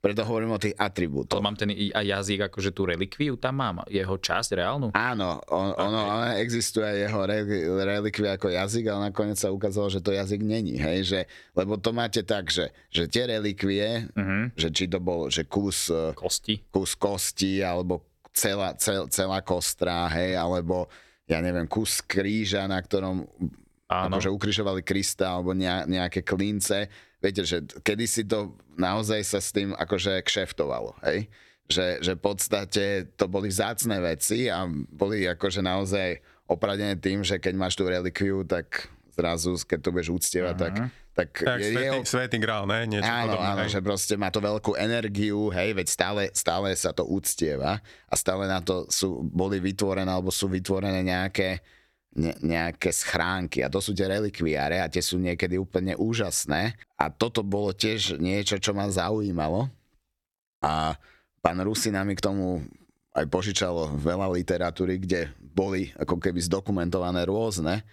Preto hovorím o tých atribútoch. To mám ten jazyk ako že tú relikviu tam mám jeho časť reálnu. Áno, ono okay. existuje jeho re, relikvia ako jazyk, ale nakoniec sa ukázalo, že to jazyk není. Hej, že, lebo to máte tak, že, že tie relikvie, mm-hmm. že či to bol, že kus kosti. kosti, alebo celá, cel, celá kostrá, hej, alebo ja neviem, kus kríža, na ktorom akože ukrižovali Krista, alebo ne, nejaké klince. Viete, že kedysi to naozaj sa s tým akože kšeftovalo. Hej? Že v že podstate to boli vzácne veci a boli akože naozaj opradené tým, že keď máš tú relikviu, tak zrazu, keď to bež úctieva, Aha. tak... Tak, tak je, svetý, je... svetý grál, ne? Niečo Áno, podobné, že proste má to veľkú energiu, hej, veď stále, stále sa to úctieva a stále na to sú, boli vytvorené alebo sú vytvorené nejaké nejaké schránky a to sú tie relikviáre a tie sú niekedy úplne úžasné a toto bolo tiež niečo, čo ma zaujímalo a pán Rusi k tomu aj požičalo veľa literatúry, kde boli ako keby zdokumentované rôzne